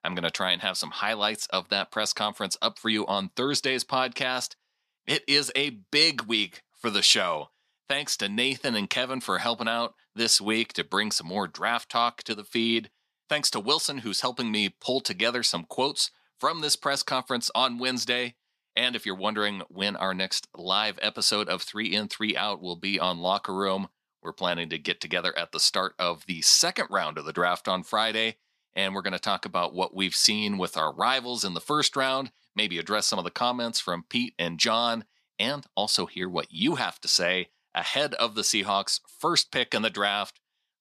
I'm going to try and have some highlights of that press conference up for you on Thursday's podcast. It is a big week for the show. Thanks to Nathan and Kevin for helping out this week to bring some more draft talk to the feed. Thanks to Wilson, who's helping me pull together some quotes from this press conference on Wednesday. And if you're wondering when our next live episode of Three in Three Out will be on Locker Room, we're planning to get together at the start of the second round of the draft on Friday. And we're going to talk about what we've seen with our rivals in the first round, maybe address some of the comments from Pete and John, and also hear what you have to say. Ahead of the Seahawks first pick in the draft.